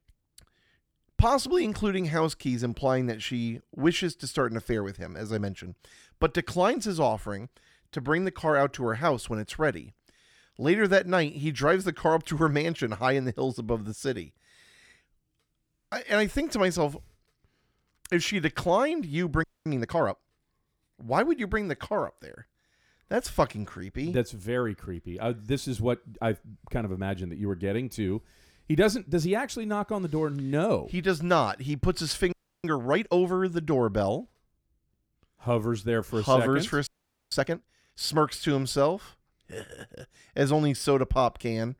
possibly including house keys, implying that she wishes to start an affair with him, as I mentioned, but declines his offering to bring the car out to her house when it's ready. Later that night, he drives the car up to her mansion high in the hills above the city. I, and I think to myself, if she declined you bringing the car up, why would you bring the car up there? That's fucking creepy. That's very creepy. Uh, this is what I kind of imagined that you were getting to. He doesn't. Does he actually knock on the door? No, he does not. He puts his finger right over the doorbell, hovers there for a hovers second. hovers for a second, smirks to himself, as only soda pop can